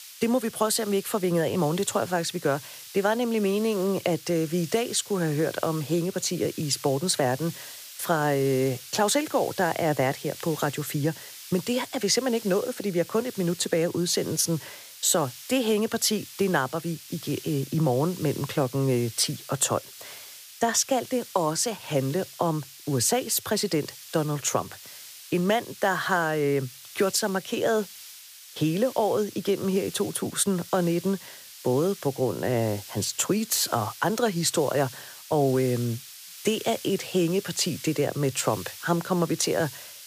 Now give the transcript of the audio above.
Det må vi prøve at se, om vi ikke får vinget af i morgen. Det tror jeg faktisk, vi gør. Det var nemlig meningen, at vi i dag skulle have hørt om hængepartier i sportens verden. Fra Claus Elgård, der er vært her på Radio 4. Men det er vi simpelthen ikke nået, fordi vi har kun et minut tilbage af udsendelsen. Så det hængeparti, det napper vi i morgen mellem klokken 10 og 12. Der skal det også handle om USA's præsident Donald Trump. En mand, der har gjort sig markeret hele året igennem her i 2019, både på grund af hans tweets og andre historier, og øh, det er et hængeparti, det der med Trump. Ham kommer vi til at